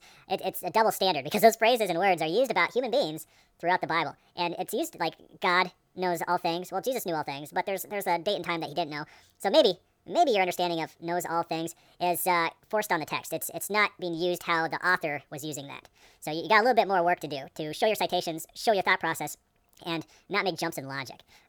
it, it's a double standard because those phrases and words are used about human beings throughout the Bible, and it's used like God knows all things. Well, Jesus knew all things, but there's there's a date and time that He didn't know. So maybe maybe your understanding of knows all things is uh, forced on the text. It's it's not being used how the author was using that so you got a little bit more work to do to show your citations show your thought process and not make jumps in logic